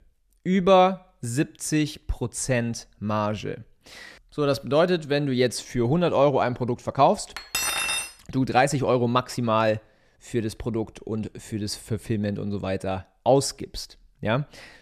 Über 70% Marge. So, das bedeutet, wenn du jetzt für 100 Euro ein Produkt verkaufst, du 30 Euro maximal für das Produkt und für das Fulfillment und so weiter ausgibst. Ja?